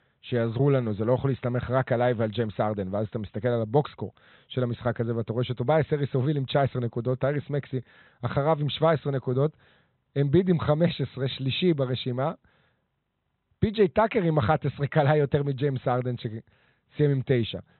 שיעזרו לנו, זה לא יכול להסתמך רק עליי ועל ג'יימס ארדן. ואז אתה מסתכל על הבוקסקור של המשחק הזה, ואתה רואה שטובייס איריס הוביל עם 19 נקודות, טייריס מקסי אחריו עם 17 נקודות, אמביד עם 15, שלישי ברשימה, פי ג'יי טאקר עם 11 קלה יותר מג'יימס ארדן, שסיים עם 9.